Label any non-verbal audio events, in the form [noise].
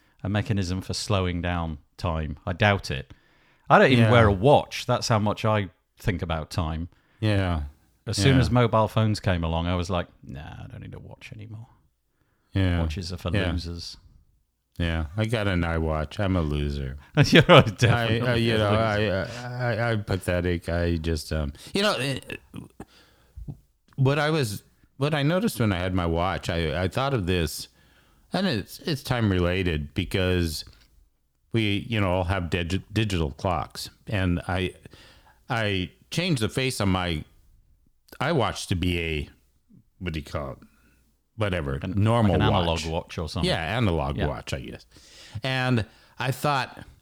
a mechanism for slowing down time. I doubt it. I don't even yeah. wear a watch. That's how much I, think about time. Yeah. As yeah. soon as mobile phones came along, I was like, nah, I don't need a watch anymore. Yeah. Watches are for yeah. losers. Yeah. I got an iWatch. I'm a loser. [laughs] You're right, I, a loser. You, you know, loser. I, I, I'm pathetic. I just, um, you know, what I was, what I noticed when I had my watch, I, I thought of this, and it's, it's time related because we, you know, all have dig, digital clocks and I, I changed the face on my. I watched to be a, what do you call it, whatever an, normal like an analog watch. watch or something, yeah, analog yeah. watch, I guess. And I thought,